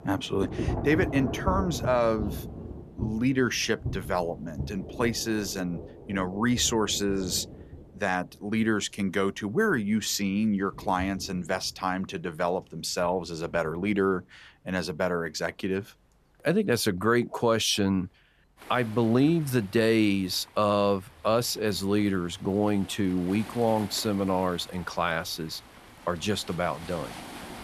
Absolutely. David, in terms of leadership development and places and, you know, resources. That leaders can go to? Where are you seeing your clients invest time to develop themselves as a better leader and as a better executive? I think that's a great question. I believe the days of us as leaders going to week long seminars and classes are just about done.